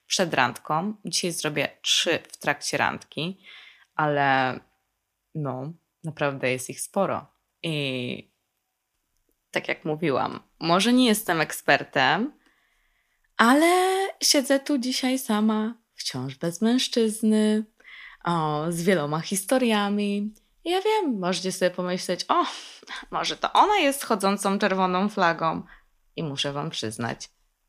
przed randką. Dzisiaj zrobię trzy w trakcie randki, ale no, naprawdę jest ich sporo. I tak jak mówiłam, może nie jestem ekspertem, ale siedzę tu dzisiaj sama, wciąż bez mężczyzny, o, z wieloma historiami. Ja wiem, możecie sobie pomyśleć, o, może to ona jest chodzącą czerwoną flagą. I muszę Wam przyznać,